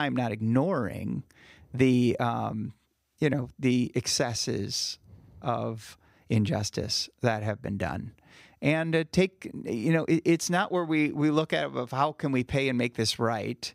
not ignoring the, um, you know, the excesses of injustice that have been done. And take, you know, it's not where we, we look at of how can we pay and make this right